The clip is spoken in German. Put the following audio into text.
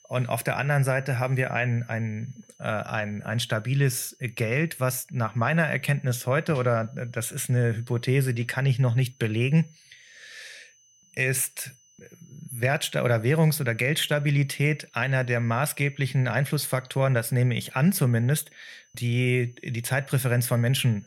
Und auf der anderen Seite haben wir ein, ein, äh, ein, ein stabiles Geld, was nach meiner Erkenntnis heute, oder das ist eine Hypothese, die kann ich noch nicht belegen, ist... Äh, Wertsta- oder Währungs- oder Geldstabilität, einer der maßgeblichen Einflussfaktoren, das nehme ich an zumindest, die die Zeitpräferenz von Menschen